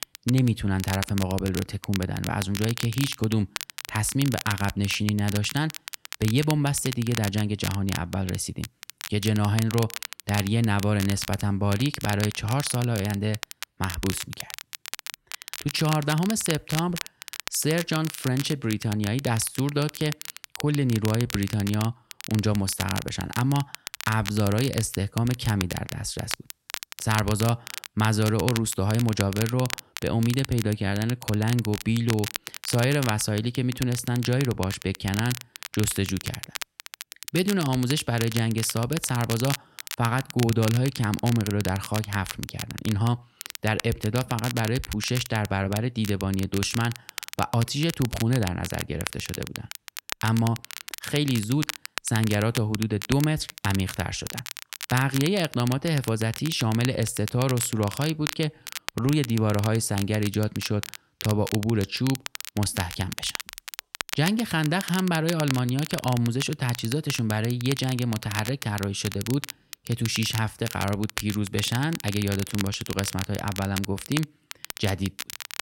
نمیتونن طرف مقابل رو تکون بدن و از اونجایی که هیچ کدوم تصمیم به عقب نشینی نداشتن به یه بنبست دیگه در جنگ جهانی اول رسیدیم که جناهین رو در یه نوار نسبتاً باریک برای چهار سال آینده محبوس میکرد. تو چهاردهم سپتامبر سر جان فرنچ بریتانیایی دستور داد که کل نیروهای بریتانیا اونجا مستقر بشن اما ابزارهای استحکام کمی در دسترس بود. سربازا مزارع و روستاهای مجاور رو به امید پیدا کردن کلنگ و بیل و سایر وسایلی که میتونستن جایی رو باش بکنن جستجو کردند. بدون آموزش برای جنگ ثابت سربازا فقط گودال های کم عمر رو در خاک حفر می اینها در ابتدا فقط برای پوشش در برابر دیدبانی دشمن و آتیش توبخونه در نظر گرفته شده بودند. اما خیلی زود سنگرات حدود دو متر امیختر شدند. بقیه اقدامات حفاظتی شامل استتار و سراخهایی بود که روی دیوارهای سنگر ایجاد می شد تا با عبور چوب مستحکم بشن. جنگ خندق هم برای آلمانیا که آموزش و تجهیزاتشون برای یه جنگ متحرک طراحی شده بود که تو 6 هفته قرار بود پیروز بشن اگه یادتون باشه تو قسمت های اول هم گفتیم جدید بود